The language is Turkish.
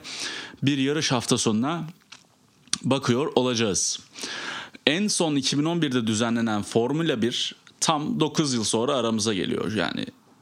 bir yarış hafta sonuna bakıyor olacağız. En son 2011'de düzenlenen Formula 1 tam 9 yıl sonra aramıza geliyor. Yani